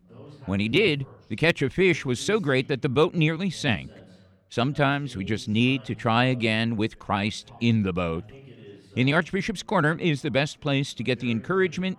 When he did, the catch of fish was so great that the boat nearly sank. Sometimes we just need to try again with Christ in the boat. In the Archbishop's Corner is the best place to get the encouragement